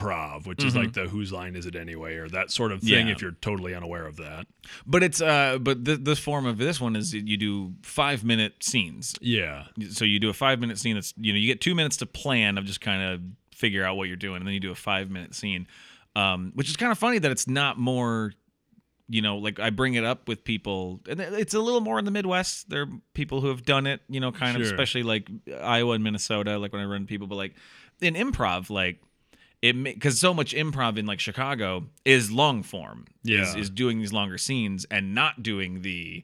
which mm-hmm. is like the whose line is it anyway or that sort of thing. Yeah. If you're totally unaware of that, but it's uh, but this form of this one is you do five minute scenes. Yeah. So you do a five minute scene. It's you know you get two minutes to plan of just kind of figure out what you're doing, and then you do a five minute scene, um which is kind of funny that it's not more. You know, like I bring it up with people, and it's a little more in the Midwest. There are people who have done it, you know, kind of, especially like Iowa and Minnesota. Like when I run people, but like in improv, like it because so much improv in like Chicago is long form, yeah, is is doing these longer scenes and not doing the